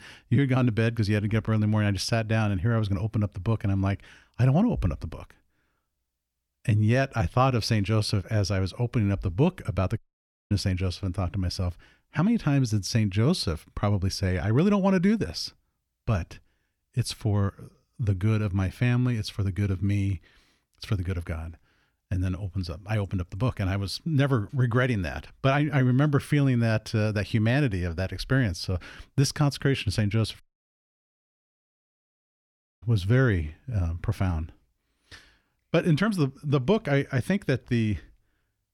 you had gone to bed because you had to get up early in the morning. I just sat down and here I was going to open up the book. And I'm like, I don't want to open up the book. And yet I thought of St. Joseph as I was opening up the book about the consecration of St. Joseph and thought to myself, how many times did Saint Joseph probably say, "I really don't want to do this, but it's for the good of my family, it's for the good of me, it's for the good of God," and then it opens up. I opened up the book, and I was never regretting that. But I, I remember feeling that uh, that humanity of that experience. So this consecration of Saint Joseph was very uh, profound. But in terms of the, the book, I, I think that the